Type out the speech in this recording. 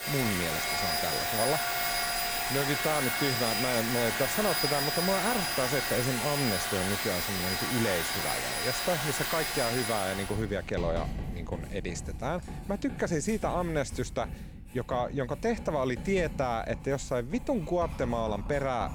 Mun mielestä se on tällä tavalla. No, tämä on nyt tyhmä. Mä ei pitäisi sanoa tätä, mutta mua ärsyttää se, että esim. Amnesty on nykyään semmoinen järjestö, missä kaikkea hyvää ja hyviä keloja edistetään. Mä tykkäsin siitä Amnestystä, jonka tehtävä oli tietää, että jossain vitun Kuottemaalan perää,